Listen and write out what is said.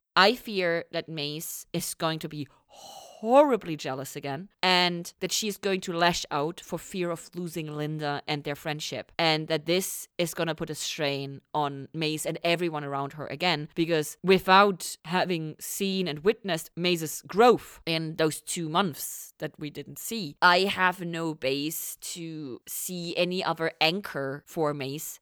I fear that Mace is going to be. Horribly jealous again, and that she is going to lash out for fear of losing Linda and their friendship. And that this is gonna put a strain on Mace and everyone around her again. Because without having seen and witnessed Maze's growth in those two months that we didn't see, I have no base to see any other anchor for Mace